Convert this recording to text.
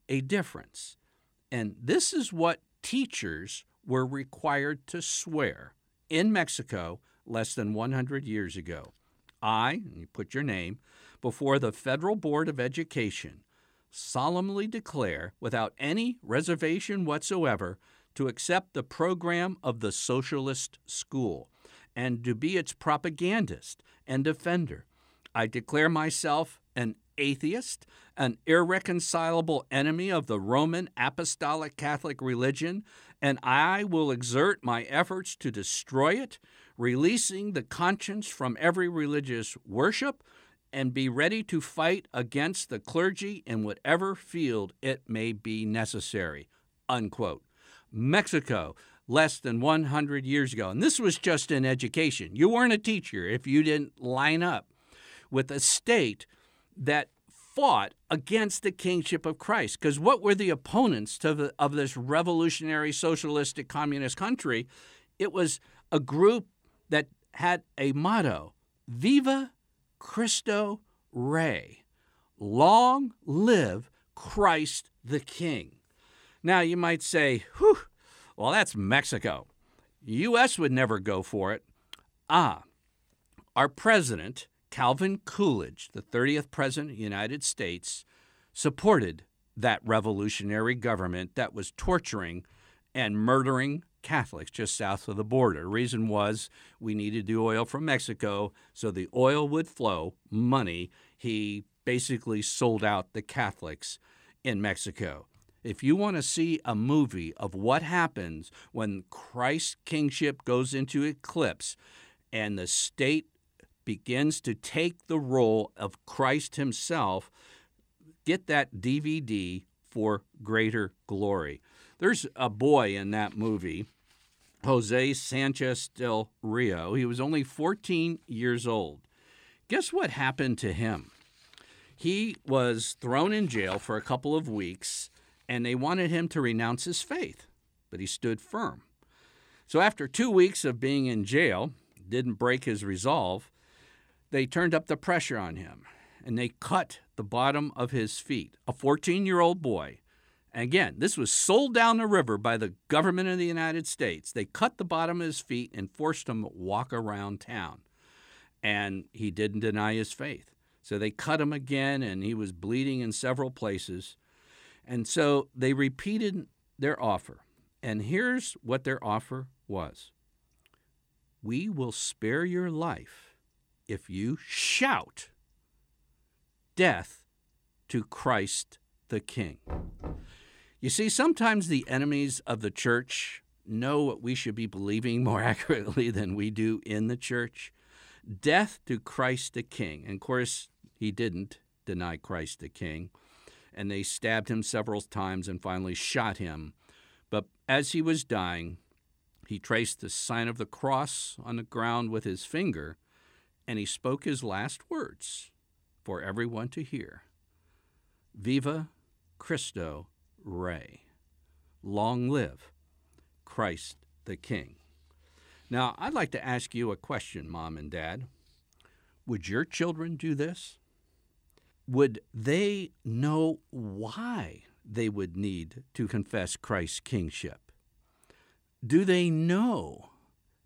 a difference. And this is what teachers were required to swear in Mexico less than 100 years ago. I, and you put your name, before the Federal Board of Education. Solemnly declare, without any reservation whatsoever, to accept the program of the Socialist School, and to be its propagandist and defender. I declare myself an atheist, an irreconcilable enemy of the Roman Apostolic Catholic religion, and I will exert my efforts to destroy it, releasing the conscience from every religious worship and be ready to fight against the clergy in whatever field it may be necessary unquote mexico less than one hundred years ago and this was just an education you weren't a teacher if you didn't line up with a state that fought against the kingship of christ because what were the opponents to the, of this revolutionary socialistic communist country it was a group that had a motto viva. Cristo Rey. Long live Christ the King. Now, you might say, Whew, well, that's Mexico. The U.S. would never go for it. Ah, our president, Calvin Coolidge, the 30th president of the United States, supported that revolutionary government that was torturing and murdering Catholics just south of the border. Reason was we needed the oil from Mexico, so the oil would flow. Money. He basically sold out the Catholics in Mexico. If you want to see a movie of what happens when Christ's kingship goes into eclipse and the state begins to take the role of Christ Himself, get that DVD. For greater glory. There's a boy in that movie, Jose Sanchez del Rio. He was only 14 years old. Guess what happened to him? He was thrown in jail for a couple of weeks, and they wanted him to renounce his faith, but he stood firm. So after two weeks of being in jail, didn't break his resolve, they turned up the pressure on him. And they cut the bottom of his feet, a 14 year old boy. Again, this was sold down the river by the government of the United States. They cut the bottom of his feet and forced him to walk around town. And he didn't deny his faith. So they cut him again, and he was bleeding in several places. And so they repeated their offer. And here's what their offer was We will spare your life if you shout. Death to Christ the King. You see, sometimes the enemies of the church know what we should be believing more accurately than we do in the church. Death to Christ the King. And of course, he didn't deny Christ the King, and they stabbed him several times and finally shot him. But as he was dying, he traced the sign of the cross on the ground with his finger, and he spoke his last words. For everyone to hear. Viva Cristo Rey. Long live Christ the King. Now, I'd like to ask you a question, Mom and Dad. Would your children do this? Would they know why they would need to confess Christ's kingship? Do they know